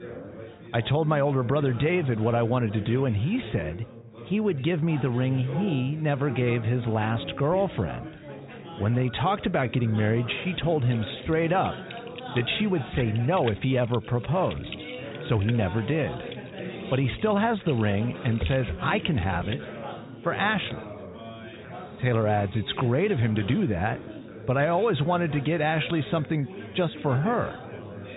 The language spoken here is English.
I told my older brother David what I wanted to do, and he said he would give me the ring he never gave his last girlfriend. When they talked about getting married, she told him straight up that she would say no if he ever proposed. So he never did. But he still has the ring and says, I can have it for Ashley. Taylor adds, It's great of him to do that, but I always wanted to get Ashley something just for her.